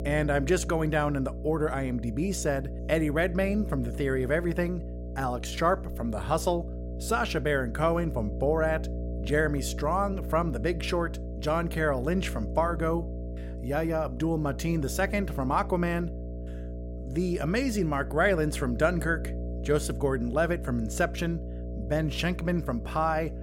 and I'm just going down in the order IMDb said, Eddie Redmayne from The Theory of Everything, Alex Sharp from The Hustle, Sasha Baron Cohen from Borat, Jeremy Strong from The Big Short, John Carroll Lynch from Fargo, Yaya Abdul Mateen II from Aquaman, the amazing Mark Rylance from Dunkirk, Joseph Gordon Levitt from Inception, Ben Schenkman from Pi,